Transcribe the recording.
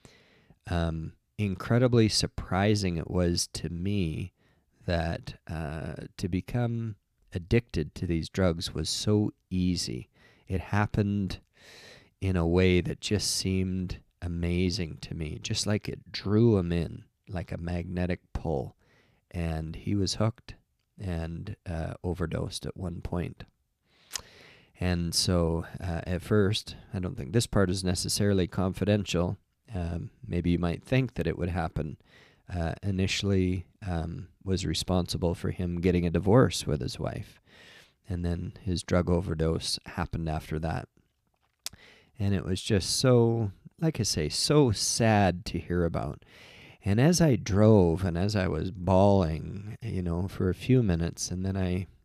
um, incredibly surprising it was to me that uh, to become addicted to these drugs was so easy. It happened in a way that just seemed amazing to me, just like it drew him in like a magnetic pull, and he was hooked and uh, overdosed at one point. And so uh, at first, I don't think this part is necessarily confidential. Um, maybe you might think that it would happen. Uh, initially um, was responsible for him getting a divorce with his wife. And then his drug overdose happened after that. And it was just so, like I say, so sad to hear about. And as I drove and as I was bawling, you know, for a few minutes, and then I